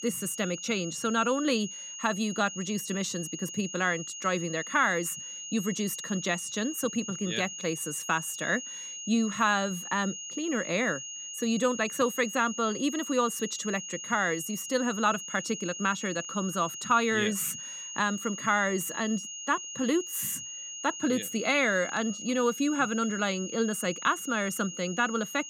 this systemic change. So not only have you got reduced emissions because people aren't driving their cars, you've reduced congestion so people can yeah. get places faster, you have um, cleaner air so you don't like so for example even if we all switch to electric cars you still have a lot of particulate matter that comes off tires yeah. um, from cars and that pollutes that pollutes yeah. the air and you know if you have an underlying illness like asthma or something that will